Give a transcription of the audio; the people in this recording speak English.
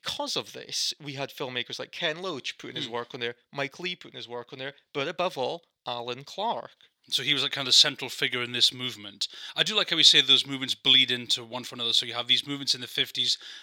of this we had filmmakers like ken loach putting mm-hmm. his work on there mike lee putting his work on there but above all alan clark so, he was a like kind of a central figure in this movement. I do like how we say those movements bleed into one for another. So, you have these movements in the 50s